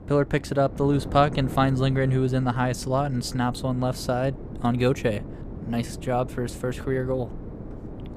Pillar picks it up, the loose puck, and finds who who is in the high slot and snaps one left side on Goche. Nice job for his first career goal.